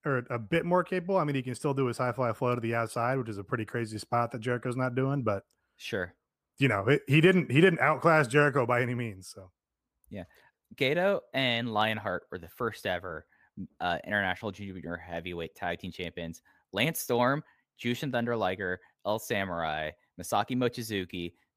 or a, a bit more capable. I mean, he can still do his high fly flow to the outside, which is a pretty crazy spot that Jericho's not doing. But sure, you know, it, he didn't he didn't outclass Jericho by any means. So, yeah, Gato and Lionheart were the first ever uh, international junior heavyweight tag team champions. Lance Storm, Jushin Thunder Liger, El Samurai. Masaki Mochizuki,